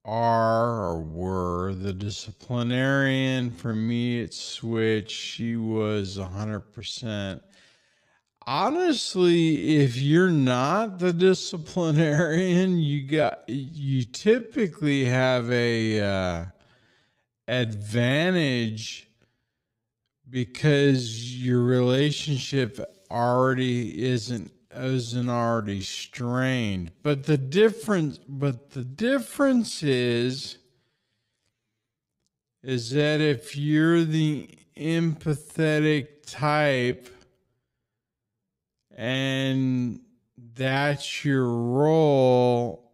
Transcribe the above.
are or were the disciplinarian for me it's switched. she was 100% honestly if you're not the disciplinarian you got you typically have a uh, advantage because your relationship already isn't isn't already strained but the difference but the difference is is that if you're the empathetic type and that's your role